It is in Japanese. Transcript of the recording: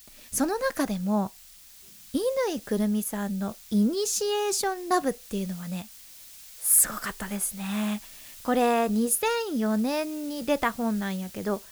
その中でも乾くるみさんの「イニシエーションラブ」っていうのはねすごかったですね。これ2004年に出た本なんやけど